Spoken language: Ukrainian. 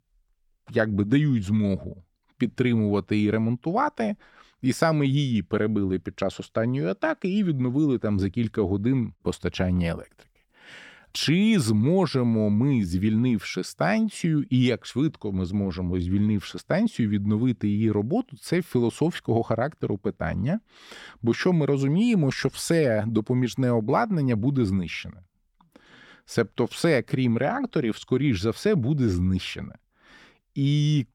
якби дають змогу підтримувати і ремонтувати. І саме її перебили під час останньої атаки і відновили там за кілька годин постачання електрики. Чи зможемо ми, звільнивши станцію, і як швидко ми зможемо, звільнивши станцію, відновити її роботу, це філософського характеру питання, бо що ми розуміємо, що все допоміжне обладнання буде знищене? Себто все, крім реакторів, скоріш за все, буде знищене. І